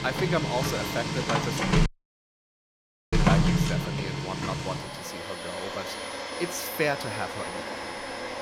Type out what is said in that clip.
I think I'm also affected by just really liking Stephanie and want, not wanting to see her go, but it's fair to have her in the bottom.